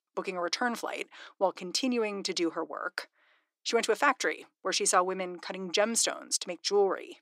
booking a return flight while continuing to do her work. She went to a factory where she saw women cutting gemstones to make jewelry.